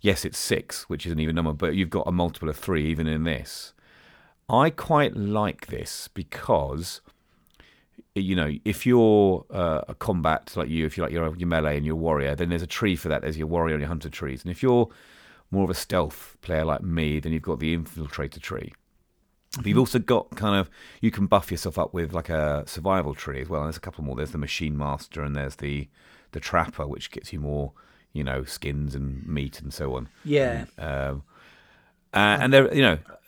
yes it's 6 which is an even number but you've got a multiple of 3 even in this I quite like this because, you know, if you're uh, a combat, like you, if you're a like your, your melee and you're warrior, then there's a tree for that. There's your warrior and your hunter trees. And if you're more of a stealth player like me, then you've got the infiltrator tree. Mm-hmm. But you've also got kind of, you can buff yourself up with like a survival tree as well. And there's a couple more. There's the machine master and there's the, the trapper, which gets you more, you know, skins and meat and so on. Yeah. And, um, uh, and there, you know,